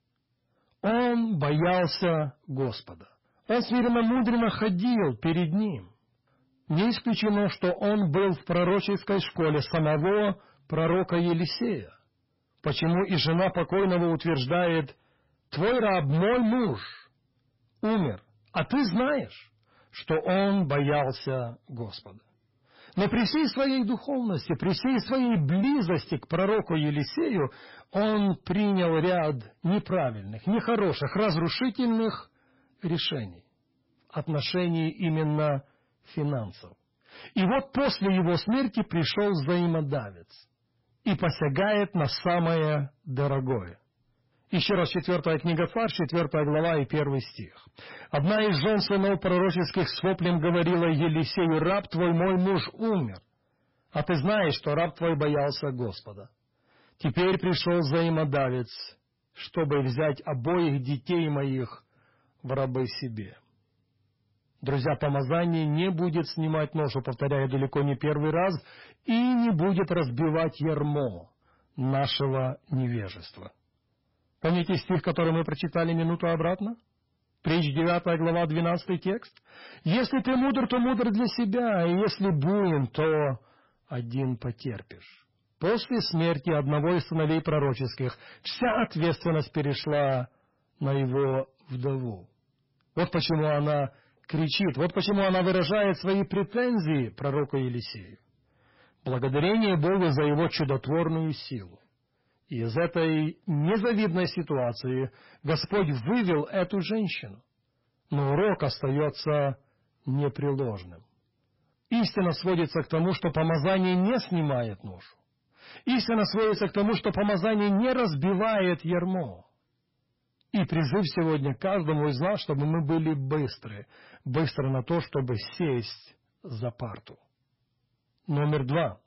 Он боялся Господа. Он смиренно-мудренно ходил перед ним. Не исключено, что он был в пророческой школе самого пророка Елисея. Почему и жена покойного утверждает, «Твой раб, мой муж, умер, а ты знаешь, что он боялся Господа». Но при всей своей духовности, при всей своей близости к пророку Елисею, он принял ряд неправильных, нехороших, разрушительных решений в отношении именно финансов. И вот после его смерти пришел взаимодавец и посягает на самое дорогое. Еще раз 4 книга царь, 4 глава и 1 стих. Одна из жен сынов пророческих с воплем говорила Елисею, раб твой мой муж умер. А ты знаешь, что раб твой боялся Господа. Теперь пришел взаимодавец, чтобы взять обоих детей моих в рабы себе». Друзья, помазание не будет снимать ношу, повторяя далеко не первый раз, и не будет разбивать ярмо нашего невежества. Помните стих, который мы прочитали минуту обратно? Притч 9 глава 12 текст. «Если ты мудр, то мудр для себя, а если буин, то один потерпишь». После смерти одного из сыновей пророческих вся ответственность перешла на его вдову. Вот почему она кричит, вот почему она выражает свои претензии пророка Елисею. Благодарение Богу за его чудотворную силу. И из этой незавидной ситуации Господь вывел эту женщину. Но урок остается неприложным. Истина сводится к тому, что помазание не снимает нож. Истина сводится к тому, что помазание не разбивает ярмо. И призыв сегодня каждому из нас, чтобы мы были быстры. Быстры на то, чтобы сесть за парту. Номер два.